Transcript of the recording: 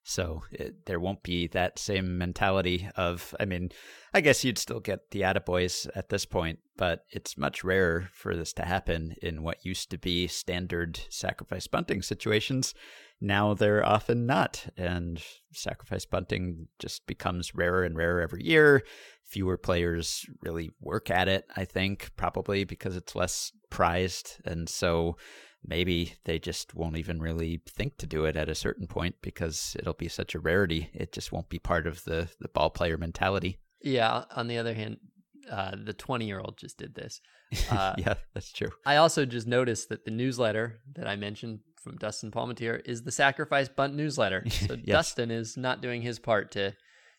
So, it, there won't be that same mentality of, I mean, I guess you'd still get the attaboys at this point, but it's much rarer for this to happen in what used to be standard sacrifice bunting situations. Now they're often not. And sacrifice bunting just becomes rarer and rarer every year. Fewer players really work at it, I think, probably because it's less prized. And so. Maybe they just won't even really think to do it at a certain point because it'll be such a rarity. It just won't be part of the the ballplayer mentality. Yeah. On the other hand, uh, the twenty year old just did this. Uh, yeah, that's true. I also just noticed that the newsletter that I mentioned from Dustin Palmetier is the Sacrifice Bunt Newsletter. So yes. Dustin is not doing his part to